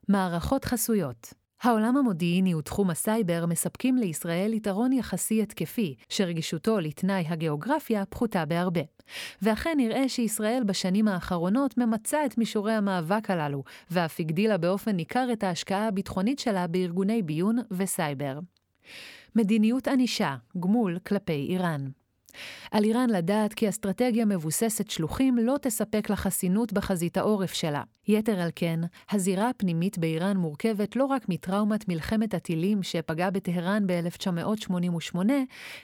מערכות חסויות העולם המודיעיני ותחום הסייבר מספקים לישראל יתרון יחסי התקפי, שרגישותו לתנאי הגיאוגרפיה פחותה בהרבה. ואכן נראה שישראל בשנים האחרונות ממצה את מישורי המאבק הללו, ואף הגדילה באופן ניכר את ההשקעה הביטחונית שלה בארגוני ביון וסייבר. מדיניות ענישה, גמול כלפי איראן. על איראן לדעת כי אסטרטגיה מבוססת שלוחים לא תספק לחסינות בחזית העורף שלה. יתר על כן, הזירה הפנימית באיראן מורכבת לא רק מטראומת מלחמת הטילים שפגעה בטהרן ב-1988,